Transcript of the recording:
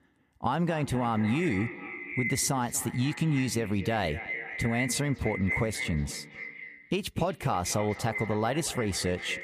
I'm going to arm you with the science that you can use every day to answer important questions. Each podcast, I will tackle the latest research